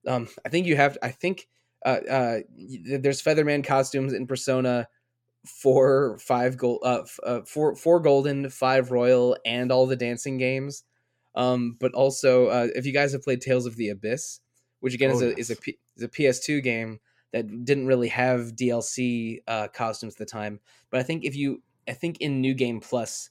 um i think you have i think uh, uh, there's Featherman costumes in Persona four, five gold, uh, f- uh, four four golden, five royal, and all the dancing games. Um, but also, uh, if you guys have played Tales of the Abyss, which again oh, is, a, yes. is a is a P- is a PS2 game that didn't really have DLC uh, costumes at the time. But I think if you, I think in New Game Plus,